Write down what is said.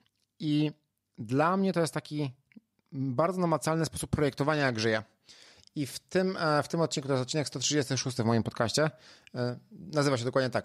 I dla mnie to jest taki bardzo namacalny sposób projektowania, jak żyję. I w tym w tym odcinku, to jest odcinek 136 w moim podcaście, nazywa się dokładnie tak: